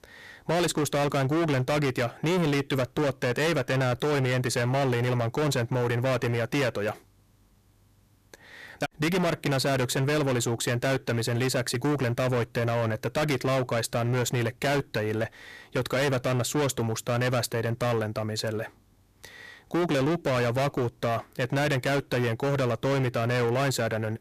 Maaliskuusta alkaen Googlen tagit ja niihin liittyvät tuotteet eivät enää toimi entiseen malliin ilman ConsentMoodin vaatimia tietoja. Digimarkkinasäädöksen velvollisuuksien täyttämisen lisäksi Googlen tavoitteena on, että tagit laukaistaan myös niille käyttäjille, jotka eivät anna suostumustaan evästeiden tallentamiselle. Google lupaa ja vakuuttaa, että näiden käyttäjien kohdalla toimitaan EU-lainsäädännön